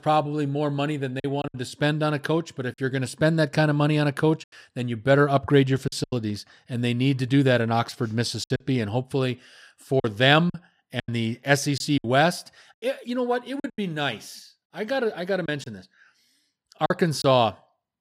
probably more money than they wanted to spend on a coach. But if you're going to spend that kind of money on a coach, then you better upgrade your facilities. And they need to do that in Oxford, Mississippi. And hopefully, for them and the SEC West, it, you know what? It would be nice. I got to I got to mention this. Arkansas